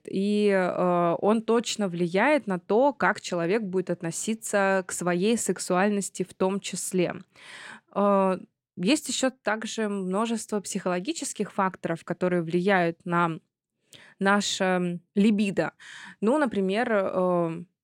И он точно влияет на то, как человек будет относиться к своей сексуальности в том числе. Есть еще также множество психологических факторов, которые влияют на наше либидо. Ну, например, э,